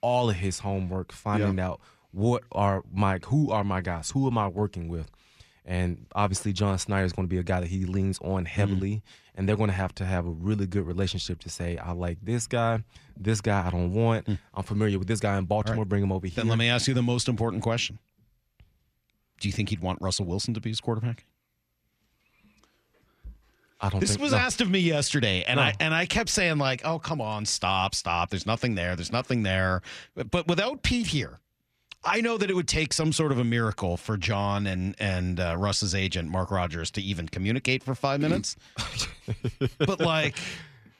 all of his homework finding yep. out what are my who are my guys who am i working with and obviously, John Snyder is going to be a guy that he leans on heavily, mm. and they're going to have to have a really good relationship to say, "I like this guy, this guy I don't want." Mm. I'm familiar with this guy in Baltimore. Right. Bring him over here. Then let me ask you the most important question: Do you think he'd want Russell Wilson to be his quarterback? I don't. This think, was no. asked of me yesterday, and no. I and I kept saying, like, "Oh, come on, stop, stop." There's nothing there. There's nothing there. But, but without Pete here i know that it would take some sort of a miracle for john and, and uh, russ's agent mark rogers to even communicate for five minutes but like